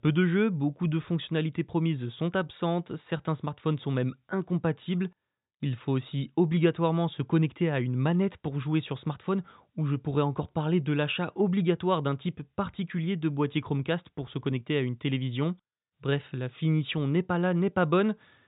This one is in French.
peu de jeux, beaucoup de fonctionnalités promises sont absentes, certains smartphones sont même incompatibles. Il faut aussi obligatoirement se connecter à une manette pour jouer sur smartphone, ou je pourrais encore parler de l'achat obligatoire d'un type particulier de boîtier Chromecast pour se connecter à une télévision. Bref, la finition n'est pas là, n'est pas bonne.